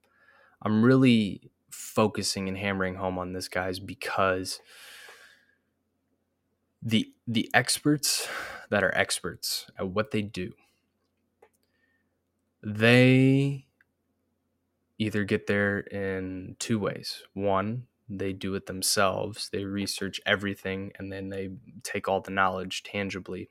i'm really focusing and hammering home on this guys because the the experts that are experts at what they do they either get there in two ways one they do it themselves they research everything and then they take all the knowledge tangibly